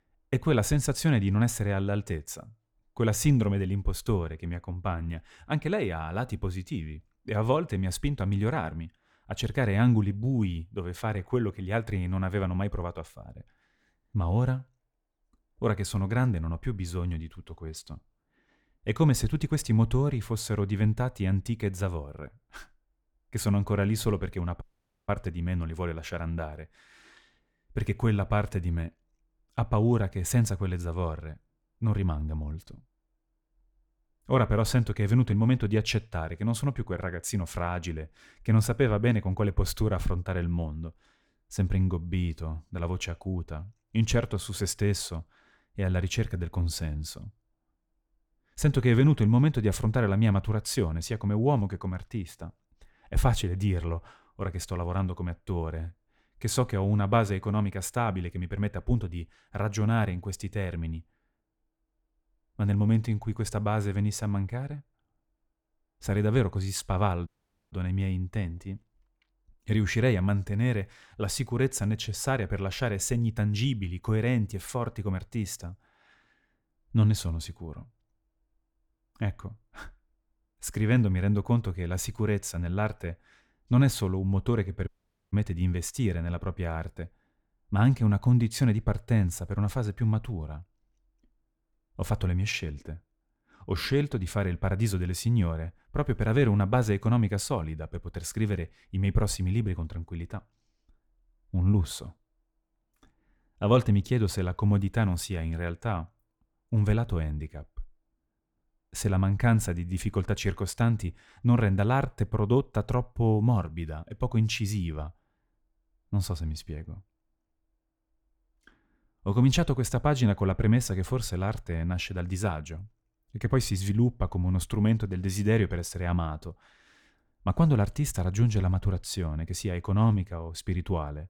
è quella sensazione di non essere all'altezza, quella sindrome dell'impostore che mi accompagna. Anche lei ha lati positivi, e a volte mi ha spinto a migliorarmi, a cercare angoli bui dove fare quello che gli altri non avevano mai provato a fare. Ma ora. Ora che sono grande non ho più bisogno di tutto questo. È come se tutti questi motori fossero diventati antiche zavorre, che sono ancora lì solo perché una parte di me non li vuole lasciare andare, perché quella parte di me ha paura che senza quelle zavorre non rimanga molto. Ora però sento che è venuto il momento di accettare che non sono più quel ragazzino fragile, che non sapeva bene con quale postura affrontare il mondo, sempre ingobbito, dalla voce acuta, incerto su se stesso e alla ricerca del consenso. Sento che è venuto il momento di affrontare la mia maturazione, sia come uomo che come artista. È facile dirlo, ora che sto lavorando come attore, che so che ho una base economica stabile che mi permette appunto di ragionare in questi termini. Ma nel momento in cui questa base venisse a mancare, sarei davvero così spavaldo nei miei intenti? Riuscirei a mantenere la sicurezza necessaria per lasciare segni tangibili, coerenti e forti come artista? Non ne sono sicuro. Ecco, scrivendo mi rendo conto che la sicurezza nell'arte non è solo un motore che permette di investire nella propria arte, ma anche una condizione di partenza per una fase più matura. Ho fatto le mie scelte. Ho scelto di fare il paradiso delle signore proprio per avere una base economica solida, per poter scrivere i miei prossimi libri con tranquillità. Un lusso. A volte mi chiedo se la comodità non sia in realtà un velato handicap. Se la mancanza di difficoltà circostanti non renda l'arte prodotta troppo morbida e poco incisiva, non so se mi spiego. Ho cominciato questa pagina con la premessa che forse l'arte nasce dal disagio e che poi si sviluppa come uno strumento del desiderio per essere amato. Ma quando l'artista raggiunge la maturazione, che sia economica o spirituale,